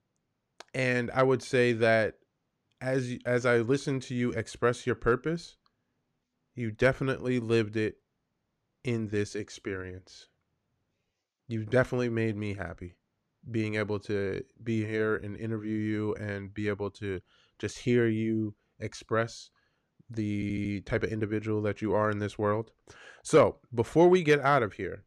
and I would say that as as I listen to you express your purpose, you definitely lived it. In this experience, you've definitely made me happy being able to be here and interview you and be able to just hear you express the type of individual that you are in this world. So, before we get out of here,